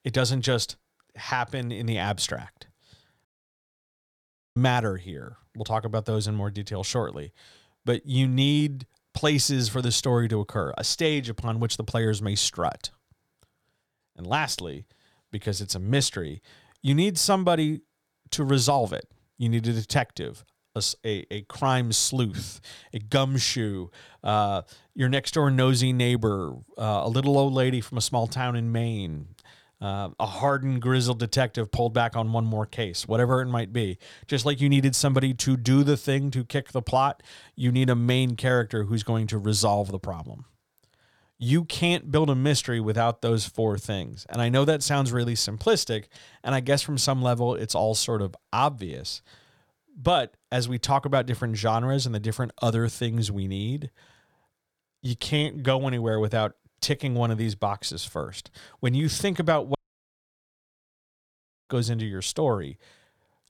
It doesn't just happen in the abstract. matter here. We'll talk about those in more detail shortly. But you need places for the story to occur, a stage upon which the players may strut. And lastly, because it's a mystery, you need somebody to resolve it. You need a detective, a, a, a crime sleuth, a gumshoe, uh, your next door nosy neighbor, uh, a little old lady from a small town in Maine. Uh, a hardened, grizzled detective pulled back on one more case, whatever it might be. Just like you needed somebody to do the thing to kick the plot, you need a main character who's going to resolve the problem. You can't build a mystery without those four things. And I know that sounds really simplistic, and I guess from some level it's all sort of obvious. But as we talk about different genres and the different other things we need, you can't go anywhere without ticking one of these boxes first. When you think about what goes into your story,